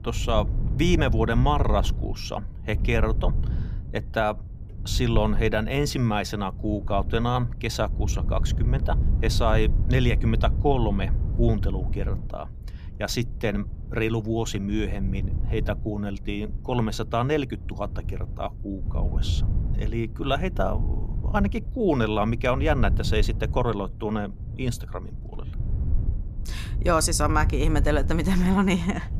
tuossa viime vuoden marraskuussa he kerto, että silloin heidän ensimmäisenä kuukautenaan, kesäkuussa 20, he sai 43 kuuntelukertaa. Ja sitten reilu vuosi myöhemmin heitä kuunneltiin 340 000 kertaa kuukaudessa. Eli kyllä heitä ainakin kuunnellaan, mikä on jännä, että se ei sitten korreloi Instagramin puolelle. Joo, siis on mäkin ihmetellyt, että miten meillä on niin